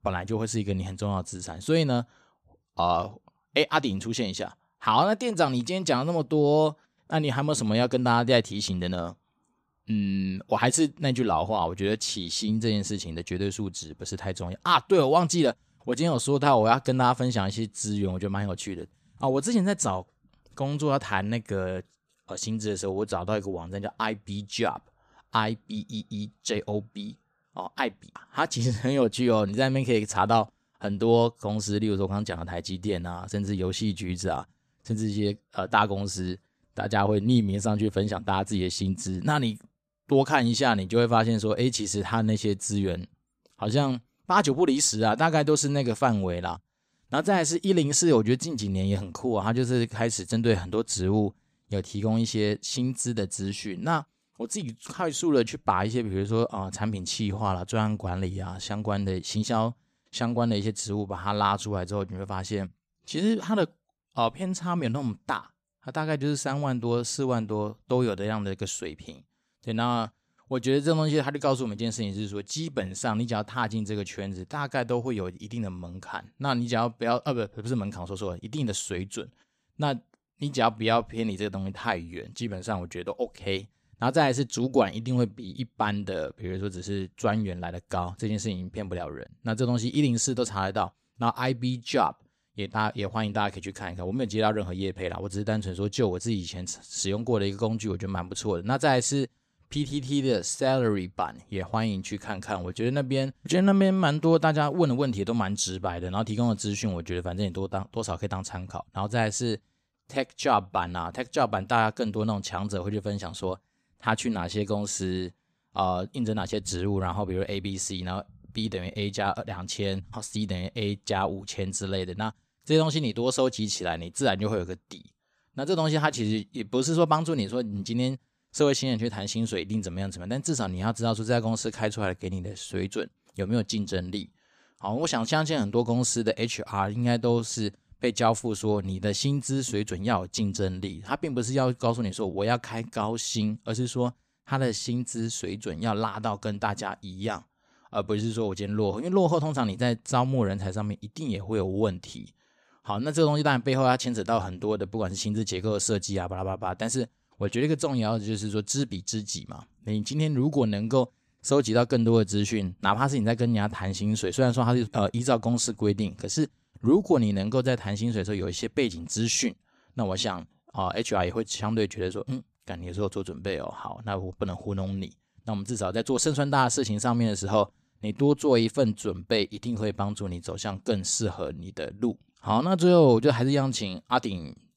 本来就会是一个你很重要的资产。所以呢，啊、呃，哎，阿鼎出现一下。好，那店长，你今天讲了那么多，那你还有没有什么要跟大家再提醒的呢？嗯，我还是那句老话，我觉得起薪这件事情的绝对数值不是太重要啊。对，我忘记了。我今天有说到，我要跟大家分享一些资源，我觉得蛮有趣的啊、哦。我之前在找工作要谈那个呃、哦、薪资的时候，我找到一个网站叫 IB Job，I B E E J O B 哦，艾比，它其实很有趣哦。你在那边可以查到很多公司，例如说刚刚讲的台积电啊，甚至游戏局子啊，甚至一些呃大公司，大家会匿名上去分享大家自己的薪资。那你多看一下，你就会发现说，哎、欸，其实他那些资源好像。八九不离十啊，大概都是那个范围啦。然后再来是一零四，我觉得近几年也很酷啊。它就是开始针对很多职务有提供一些薪资的资讯。那我自己快速的去把一些，比如说啊、呃，产品企划了、专案管理啊相关的行销相关的一些职务，把它拉出来之后，你会发现其实它的哦、呃、偏差没有那么大，它大概就是三万多、四万多都有的这样的一个水平。对，那。我觉得这種东西，他就告诉我们一件事情，是说基本上你只要踏进这个圈子，大概都会有一定的门槛。那你只要不要，呃、啊，不，不是门槛，说说了一定的水准。那你只要不要偏离这个东西太远，基本上我觉得都 OK。然后再来是主管一定会比一般的，比如说只是专员来的高，这件事情骗不了人。那这东西一零四都查得到。那 IB Job 也大也欢迎大家可以去看一看。我没有接到任何业配啦，我只是单纯说就我自己以前使用过的一个工具，我觉得蛮不错的。那再来是。P.T.T 的 Salary 版也欢迎去看看，我觉得那边，我觉得那边蛮多，大家问的问题都蛮直白的，然后提供的资讯，我觉得反正也多当多少可以当参考。然后再來是 Tech Job 版啊，Tech Job 版大家更多那种强者会去分享，说他去哪些公司啊、呃，印着哪些职务，然后比如 A、B、C，然后 B 等于 A 加两千，然后 C 等于 A 加五千之类的。那这些东西你多收集起来，你自然就会有个底。那这东西它其实也不是说帮助你说你今天。社会新人去谈薪水一定怎么样怎么样，但至少你要知道说这家公司开出来给你的水准有没有竞争力。好，我想相信很多公司的 HR 应该都是被交付说你的薪资水准要有竞争力，他并不是要告诉你说我要开高薪，而是说他的薪资水准要拉到跟大家一样，而不是说我今天落后，因为落后通常你在招募人才上面一定也会有问题。好，那这个东西当然背后要牵扯到很多的，不管是薪资结构的设计啊，巴拉巴拉，但是。我觉得一个重要的就是说知彼知己嘛。你今天如果能够收集到更多的资讯，哪怕是你在跟人家谈薪水，虽然说他是呃依照公司规定，可是如果你能够在谈薪水的时候有一些背景资讯，那我想啊，HR 也会相对觉得说，嗯，感你有做做准备哦，好，那我不能糊弄你。那我们至少在做胜算大的事情上面的时候，你多做一份准备，一定会帮助你走向更适合你的路。好，那最后我就还是邀请阿顶。